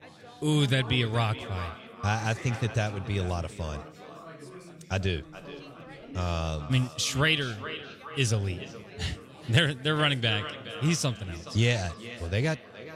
ooh that'd be a rock fight I, I think that that would be a lot of fun i do um i mean schrader is elite they're they're running back he's something else yeah well they got